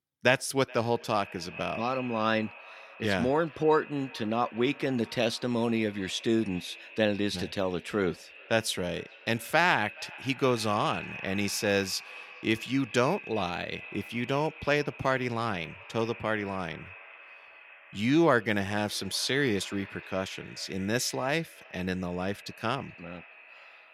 That's what the whole talk is about. Bottom line, it's yeah. more important to not weaken the testimony of your students than it is yeah. to tell the truth. That's right. In fact, he goes on and he says if you don't lie, if you don't play the party line, toe the party line, you are going to have some serious repercussions in this life and in the life to come. Yeah.